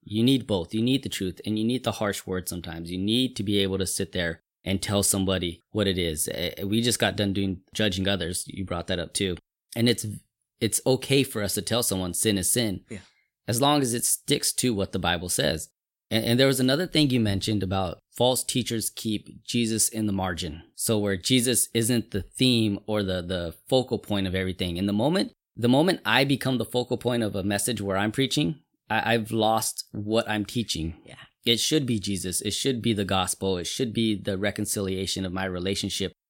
You need both. You need the truth, and you need the harsh word sometimes. You need to be able to sit there and tell somebody what it is. We just got done doing judging others. You brought that up too and it's, it's okay for us to tell someone sin is sin yeah. as long as it sticks to what the bible says and, and there was another thing you mentioned about false teachers keep jesus in the margin so where jesus isn't the theme or the, the focal point of everything in the moment the moment i become the focal point of a message where i'm preaching I, i've lost what i'm teaching yeah. it should be jesus it should be the gospel it should be the reconciliation of my relationship